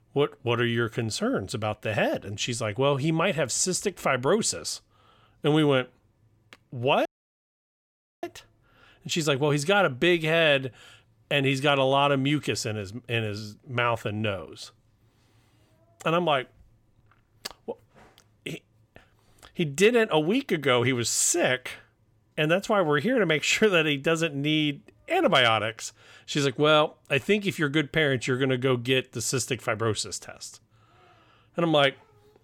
What what are your concerns about the head? And she's like, Well, he might have cystic fibrosis. And we went, What? And she's like, Well, he's got a big head and he's got a lot of mucus in his in his mouth and nose. And I'm like, Well he, he didn't a week ago. He was sick, and that's why we're here to make sure that he doesn't need antibiotics. She's like, Well, I think if you're good parents, you're gonna go get the cystic fibrosis test. And I'm like,